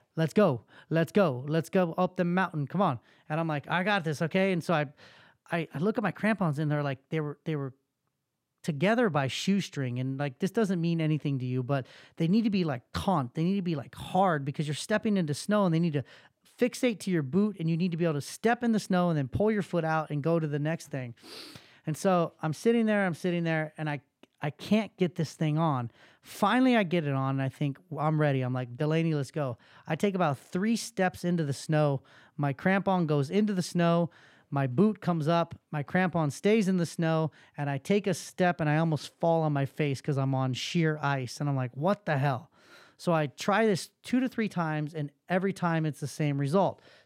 let's go let's go let's go up the mountain come on and i'm like i got this okay and so i i, I look at my crampons in there like they were they were together by shoestring and like this doesn't mean anything to you but they need to be like cont they need to be like hard because you're stepping into snow and they need to fixate to your boot and you need to be able to step in the snow and then pull your foot out and go to the next thing and so i'm sitting there i'm sitting there and i I can't get this thing on. Finally I get it on and I think well, I'm ready. I'm like, "Delaney, let's go." I take about 3 steps into the snow. My crampon goes into the snow. My boot comes up. My crampon stays in the snow and I take a step and I almost fall on my face cuz I'm on sheer ice and I'm like, "What the hell?" So I try this 2 to 3 times and every time it's the same result.